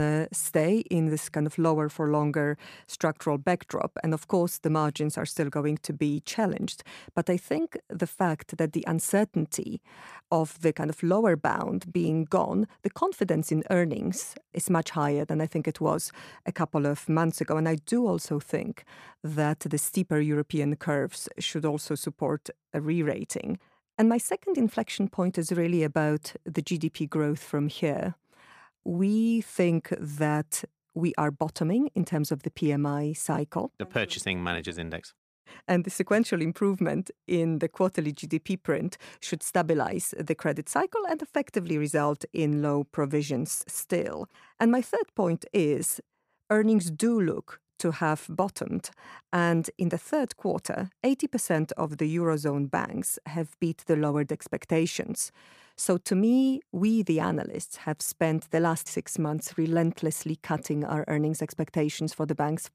stay in this kind of lower for longer structural backdrop. And of course, the margins are still going to be challenged. But I think the fact that the uncertainty of the kind of lower bound being gone, the confidence in earnings is much higher than I think it was a couple of months ago. And I do also think that the steeper European curves should also support a re rating. And my second inflection point is really about the GDP growth from here. We think that we are bottoming in terms of the PMI cycle, the Purchasing Manager's Index. And the sequential improvement in the quarterly GDP print should stabilize the credit cycle and effectively result in low provisions still. And my third point is earnings do look. Have bottomed. And in the third quarter, 80% of the Eurozone banks have beat the lowered expectations. So, to me, we, the analysts, have spent the last six months relentlessly cutting our earnings expectations for the banks,